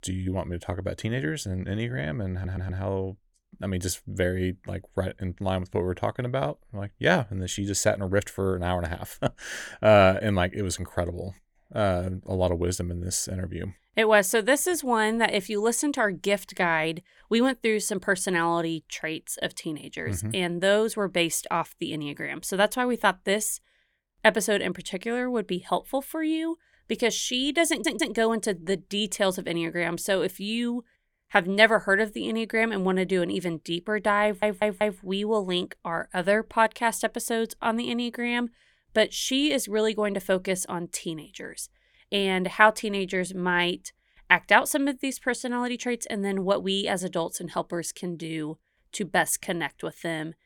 "Do you want me to talk about teenagers and enneagram and how? I mean, just very like right in line with what we we're talking about." I'm like, "Yeah." And then she just sat in a rift for an hour and a half. uh, and like it was incredible. Uh, a lot of wisdom in this interview. It was so. This is one that if you listen to our gift guide, we went through some personality traits of teenagers, mm-hmm. and those were based off the enneagram. So that's why we thought this episode in particular would be helpful for you. Because she doesn't go into the details of Enneagram. So, if you have never heard of the Enneagram and want to do an even deeper dive, we will link our other podcast episodes on the Enneagram. But she is really going to focus on teenagers and how teenagers might act out some of these personality traits, and then what we as adults and helpers can do to best connect with them.